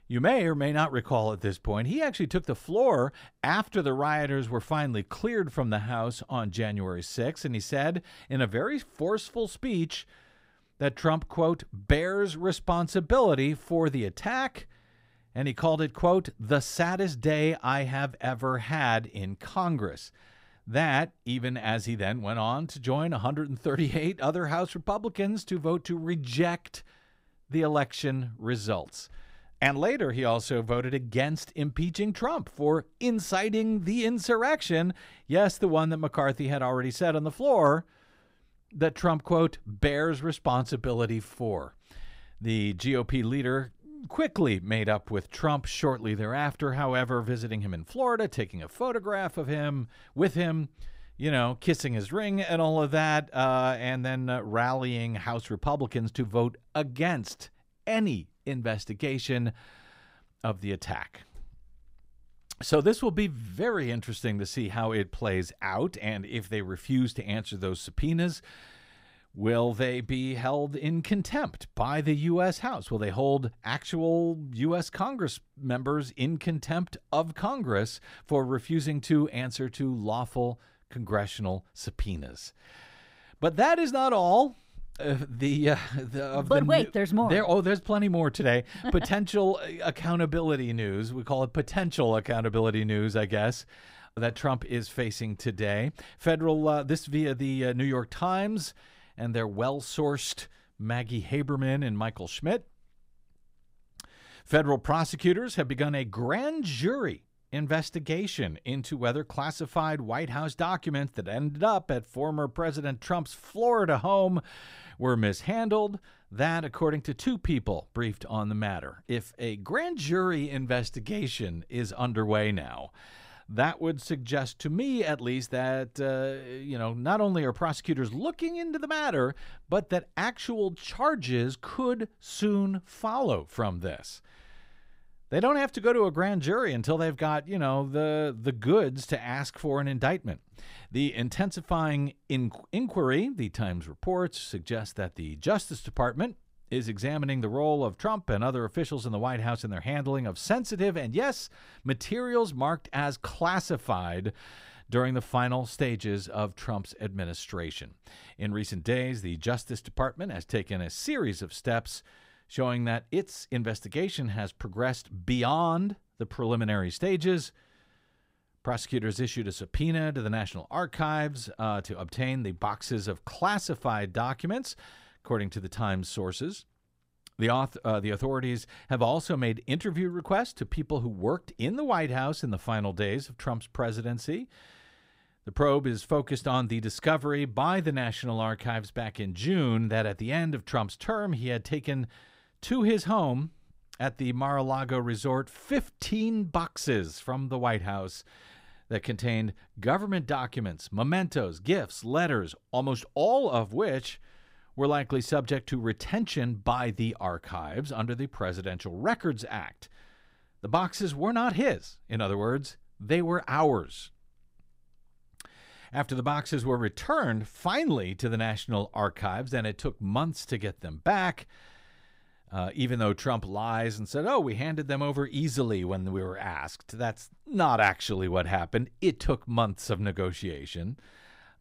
you may or may not recall at this point, he actually took the floor after the rioters were finally cleared from the House on January 6th. And he said in a very forceful speech that Trump, quote, bears responsibility for the attack. And he called it, quote, the saddest day I have ever had in Congress. That, even as he then went on to join 138 other House Republicans to vote to reject the election results. And later, he also voted against impeaching Trump for inciting the insurrection. Yes, the one that McCarthy had already said on the floor that Trump, quote, bears responsibility for. The GOP leader, Quickly made up with Trump shortly thereafter, however, visiting him in Florida, taking a photograph of him with him, you know, kissing his ring and all of that, uh, and then uh, rallying House Republicans to vote against any investigation of the attack. So, this will be very interesting to see how it plays out and if they refuse to answer those subpoenas. Will they be held in contempt by the U.S. House? Will they hold actual U.S. Congress members in contempt of Congress for refusing to answer to lawful congressional subpoenas? But that is not all. The, uh, the, but the wait, new, there's more. There, oh, there's plenty more today. Potential accountability news. We call it potential accountability news, I guess, that Trump is facing today. Federal, uh, this via the uh, New York Times. And their well sourced Maggie Haberman and Michael Schmidt. Federal prosecutors have begun a grand jury investigation into whether classified White House documents that ended up at former President Trump's Florida home were mishandled. That, according to two people briefed on the matter. If a grand jury investigation is underway now, that would suggest to me at least that uh, you know not only are prosecutors looking into the matter, but that actual charges could soon follow from this. They don't have to go to a grand jury until they've got you know the the goods to ask for an indictment. The intensifying in- inquiry, the Times reports suggests that the Justice Department, is examining the role of Trump and other officials in the White House in their handling of sensitive and, yes, materials marked as classified during the final stages of Trump's administration. In recent days, the Justice Department has taken a series of steps showing that its investigation has progressed beyond the preliminary stages. Prosecutors issued a subpoena to the National Archives uh, to obtain the boxes of classified documents. According to the Times sources, the, author, uh, the authorities have also made interview requests to people who worked in the White House in the final days of Trump's presidency. The probe is focused on the discovery by the National Archives back in June that at the end of Trump's term, he had taken to his home at the Mar a Lago resort 15 boxes from the White House that contained government documents, mementos, gifts, letters, almost all of which were likely subject to retention by the archives under the presidential records act the boxes were not his in other words they were ours after the boxes were returned finally to the national archives and it took months to get them back uh, even though trump lies and said oh we handed them over easily when we were asked that's not actually what happened it took months of negotiation